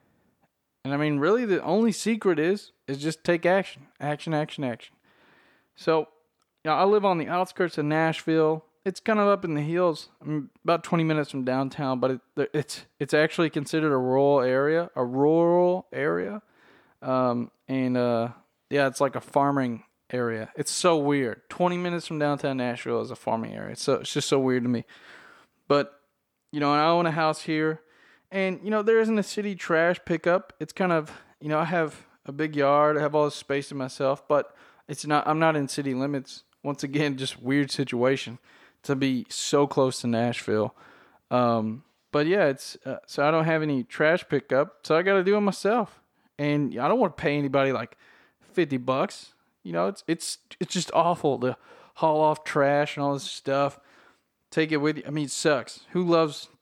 and i mean really the only secret is is just take action action action action so you know, i live on the outskirts of nashville it's kind of up in the hills i'm about 20 minutes from downtown but it, it's it's actually considered a rural area a rural area um, and uh yeah it's like a farming Area, it's so weird. 20 minutes from downtown Nashville is a farming area, so it's just so weird to me. But you know, and I own a house here, and you know, there isn't a city trash pickup, it's kind of you know, I have a big yard, I have all the space to myself, but it's not, I'm not in city limits. Once again, just weird situation to be so close to Nashville. Um, but yeah, it's uh, so I don't have any trash pickup, so I gotta do it myself, and I don't want to pay anybody like 50 bucks. You know, it's it's it's just awful to haul off trash and all this stuff. Take it with you. I mean it sucks. Who loves